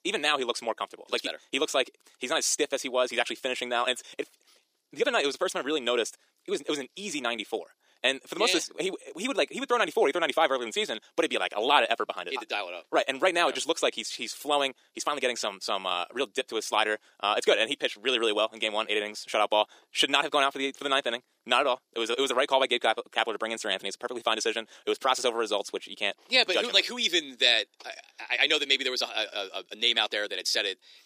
even now, he looks more comfortable. He like looks he, better. He looks like he's not as stiff as he was. He's actually finishing now. And it's, it, the other night, it was the first time I really noticed it was, it was an easy 94. And for the yeah. most, of this, he he would like, he would throw ninety four, he would throw ninety five earlier in the season, but it'd be like a lot of effort behind it. He'd dial it up, right? And right now, yeah. it just looks like he's, he's flowing. He's finally getting some some uh, real dip to his slider. Uh, it's good, and he pitched really really well in game one. Eight innings, shutout ball. Should not have gone out for the, for the ninth inning. Not at all. It was a it was a right call by Gabe Kappler to bring in Sir Anthony. It's a perfectly fine decision. It was process over results, which you can't. Yeah, but judge who, him like with. who even that? I I know that maybe there was a, a a name out there that had said it,